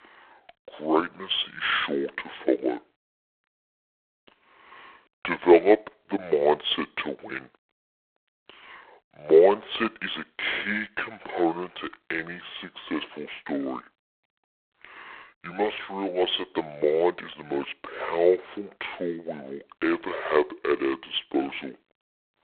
greatness is sure to follow. Develop the mindset to win. Mindset is a key component to any successful story. You must realize that the mind is the most powerful tool we will ever have at our disposal.